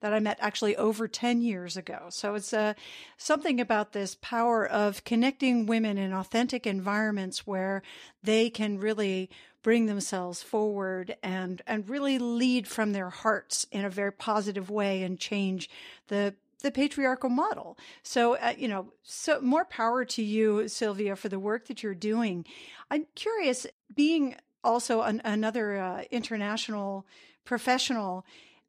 I met actually over 10 years ago. So it's a uh, something about this power of connecting women in authentic environments where they can really bring themselves forward and, and really lead from their hearts in a very positive way and change the, the patriarchal model. So, uh, you know, so more power to you, Sylvia, for the work that you're doing. I'm curious, being also an, another uh, international professional,